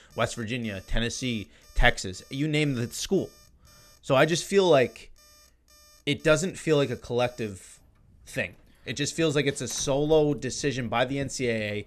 West Virginia, Tennessee, Texas. You name the school. So I just feel like it doesn't feel like a collective thing. It just feels like it's a solo decision by the NCAA